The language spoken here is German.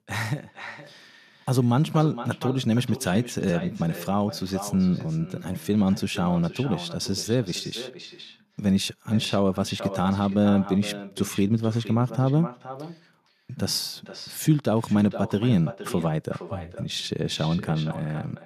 Also manchmal, natürlich nehme ich mir Zeit, mit meiner Frau zu sitzen und einen Film anzuschauen. Natürlich, das ist sehr wichtig. Wenn ich anschaue, was ich getan habe, bin ich zufrieden mit, was ich gemacht habe. Das fühlt auch meine Batterien vor weiter, mhm. wenn ich schauen kann,